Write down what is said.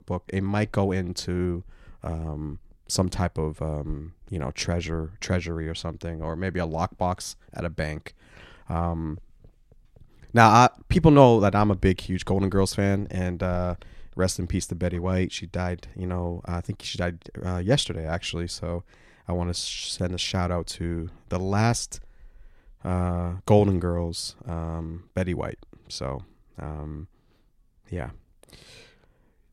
It might go into um some type of um you know treasure treasury or something or maybe a lockbox at a bank um now i people know that i'm a big huge golden girls fan and uh rest in peace to betty white she died you know i think she died uh, yesterday actually so i want to sh- send a shout out to the last uh golden girls um betty white so um yeah